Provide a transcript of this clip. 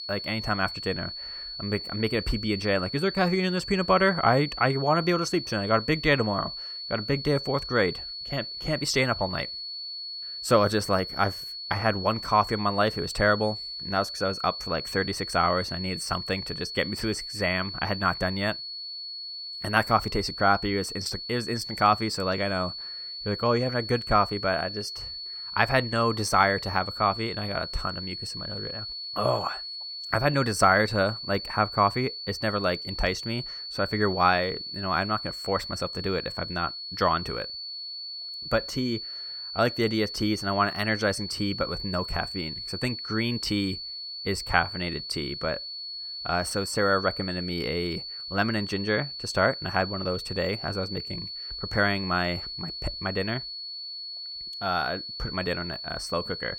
like anytime after dinner. I'm, make, I'm making a PB and J. like, is there caffeine in this peanut butter? I, I want to be able to sleep tonight. I got a big day tomorrow. Got a big day of fourth grade. Can't can't be staying up all night. So I just, like, I have I had one coffee in my life. It was terrible. And that was because I was up for like 36 hours and I needed something to just get me through this exam I had not done yet. And that coffee tasted crappy. It was, inst- it was instant coffee. So, like, I know you're like, oh, you haven't had good coffee. But I just, I've had no desire to have a coffee. And I got a ton of mucus in my nose right now. Oh. I've had no desire to like have coffee. It's never like enticed me, so I figure why you know I'm not going to force myself to do it if I'm not drawn to it. But tea, I like the idea of teas, and I want an energizing tea, but with no caffeine. Because I think green tea is caffeinated tea. But uh, so Sarah recommended me a lemon and ginger to start, and I had one of those today as I was making preparing my my pit, my dinner. Uh, I put my dinner on a slow cooker,